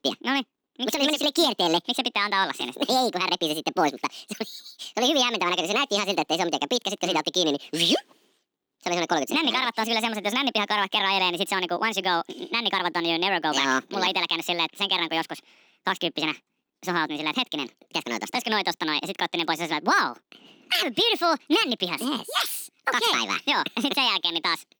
No niin. Mutta se oli miksi, mennyt sille kierteelle. Miksi se pitää antaa olla siinä? Sitten? Ei, kun hän repi se sitten pois, mutta se oli, se oli hyvin hämmentävä näköinen. Se näytti ihan siltä, että ei se ole mitenkään pitkä. Sitten kun mm. siitä otti kiinni, niin... Se oli semmoinen 30 sekuntia. Nännikarvat on se kyllä semmoiset, että jos nännipihakarvat kerran edelleen, niin sitten se on niinku once you go, nännikarvat on you never go Joo. back. Mulla no. on itsellä käynyt silleen, että sen kerran kun joskus kaksikyyppisenä sohautin, niin silleen, että hetkinen. Pitäisikö noitosta. tosta? noitosta noin tosta noi? Ja sit kun ne pois, ja se oli että wow, I have a beautiful nännipihas. Yes. Yes. Okay. Kaksi päivää. Joo. Ja sitten sen jälkeen niin taas.